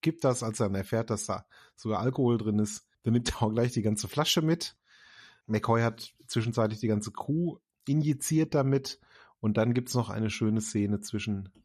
gibt das, als er dann erfährt, dass da sogar Alkohol drin ist, dann nimmt er auch gleich die ganze Flasche mit. McCoy hat zwischenzeitlich die ganze Kuh injiziert damit. Und dann gibt es noch eine schöne Szene zwischen